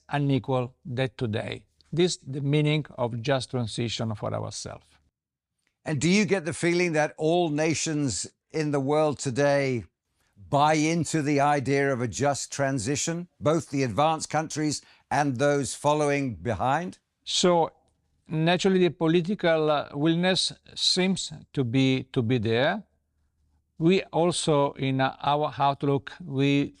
unequal than today. This is the meaning of just transition for ourselves. And do you get the feeling that all nations in the world today buy into the idea of a just transition, both the advanced countries and those following behind? So naturally the political uh, willingness seems to be, to be there. We also, in our outlook, we